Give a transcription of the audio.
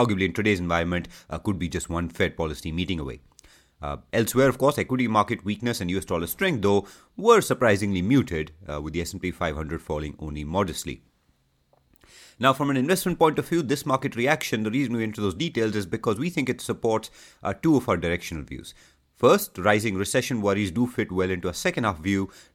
in today's environment uh, could be just one fed policy meeting away uh, elsewhere, of course, equity market weakness and us dollar strength, though, were surprisingly muted, uh, with the s&p 500 falling only modestly. now, from an investment point of view, this market reaction, the reason we enter those details, is because we think it supports uh, two of our directional views. first, rising recession worries do fit well into a second half view